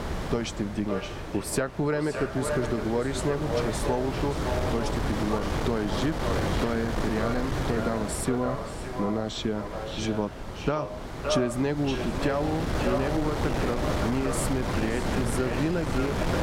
Той ще вдигне. По всяко време, като искаш да говориш с Него, чрез Словото, той ще ти говори. Той е жив, той е реален, той дава сила на нашия живот. Да, чрез Неговото тяло и Неговата кръв ние сме приети за винаги